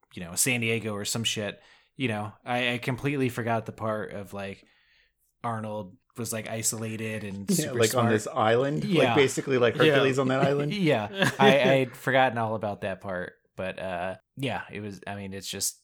you know, San Diego or some shit, you know. I, I completely forgot the part of like Arnold was like isolated and yeah, like smart. on this island yeah. like basically like hercules yeah. on that island yeah i i forgotten all about that part but uh yeah it was i mean it's just